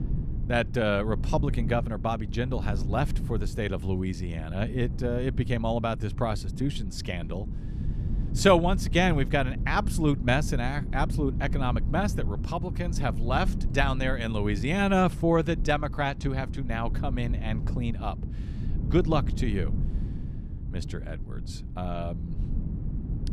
That uh, Republican Governor Bobby Jindal has left for the state of Louisiana. It uh, it became all about this prostitution scandal. So once again, we've got an absolute mess, an a- absolute economic mess that Republicans have left down there in Louisiana for the Democrat to have to now come in and clean up. Good luck to you, Mr. Edwards. Um,